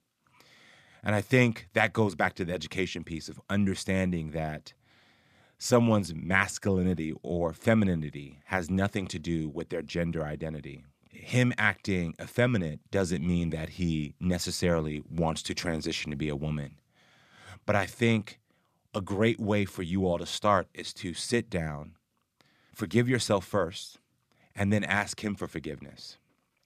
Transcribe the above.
And I think that goes back to the education piece of understanding that someone's masculinity or femininity has nothing to do with their gender identity him acting effeminate doesn't mean that he necessarily wants to transition to be a woman but i think a great way for you all to start is to sit down forgive yourself first and then ask him for forgiveness